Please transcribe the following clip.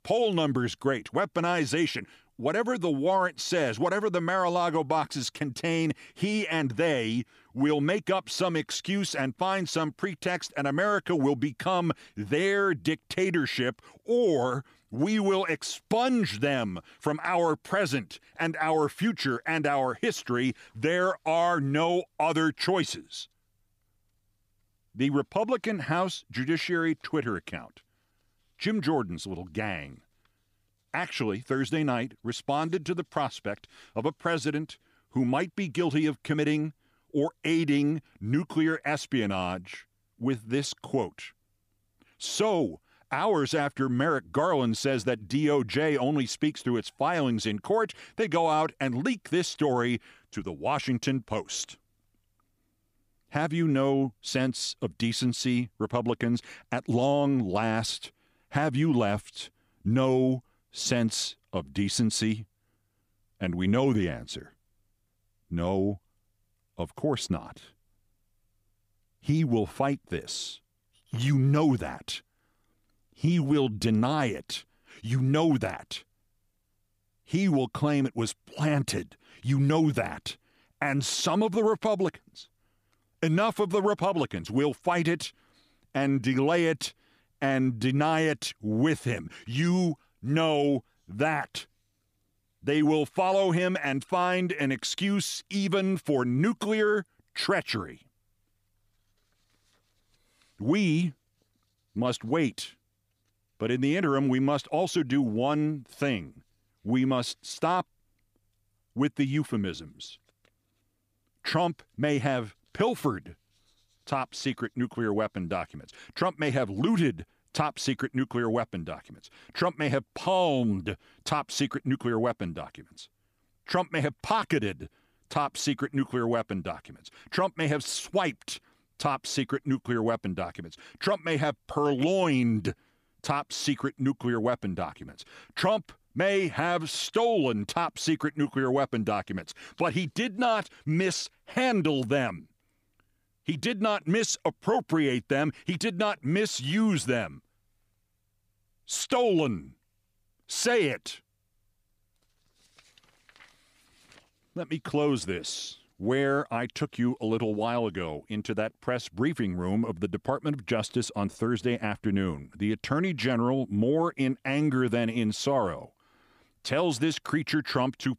Poll numbers great. Weaponization. Whatever the warrant says, whatever the Mar Lago boxes contain, he and they will make up some excuse and find some pretext, and America will become their dictatorship, or we will expunge them from our present and our future and our history. There are no other choices. The Republican House Judiciary Twitter account Jim Jordan's little gang. Actually, Thursday night responded to the prospect of a president who might be guilty of committing or aiding nuclear espionage with this quote. So, hours after Merrick Garland says that DOJ only speaks through its filings in court, they go out and leak this story to the Washington Post. Have you no sense of decency, Republicans? At long last, have you left no. Sense of decency, and we know the answer. No, of course not. He will fight this. You know that. He will deny it. You know that. He will claim it was planted. You know that. And some of the Republicans, enough of the Republicans, will fight it and delay it and deny it with him. You Know that they will follow him and find an excuse even for nuclear treachery. We must wait, but in the interim, we must also do one thing we must stop with the euphemisms. Trump may have pilfered top secret nuclear weapon documents, Trump may have looted. Top secret nuclear weapon documents. Trump may have palmed top secret nuclear weapon documents. Trump may have pocketed top secret nuclear weapon documents. Trump may have swiped top secret nuclear weapon documents. Trump may have purloined top secret nuclear weapon documents. Trump may have stolen top secret nuclear weapon documents, but he did not mishandle them. He did not misappropriate them. He did not misuse them. Stolen! Say it! Let me close this where I took you a little while ago into that press briefing room of the Department of Justice on Thursday afternoon. The Attorney General, more in anger than in sorrow, tells this creature Trump to